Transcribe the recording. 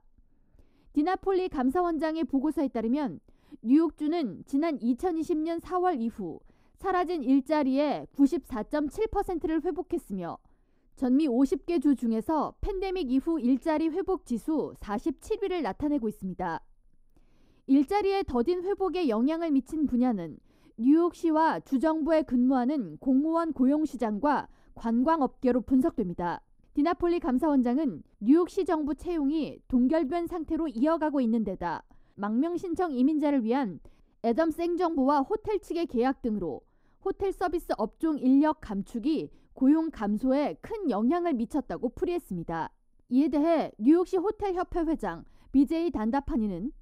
디나폴리 감사원장의 보고서에 따르면 뉴욕주는 지난 2020년 4월 이후 사라진 일자리의 94.7%를 회복했으며 전미 50개 주 중에서 팬데믹 이후 일자리 회복 지수 47위를 나타내고 있습니다. 일자리의 더딘 회복에 영향을 미친 분야는 뉴욕시와 주정부에 근무하는 공무원 고용시장과 관광업계로 분석됩니다. 디나폴리 감사원장은 뉴욕시 정부 채용이 동결된 상태로 이어가고 있는 데다 망명신청 이민자를 위한 애덤 생정부와 호텔 측의 계약 등으로 호텔 서비스 업종 인력 감축이 고용 감소에 큰 영향을 미쳤다고 풀이했습니다. 이에 대해 뉴욕시 호텔협회 회장 BJ 단다파니는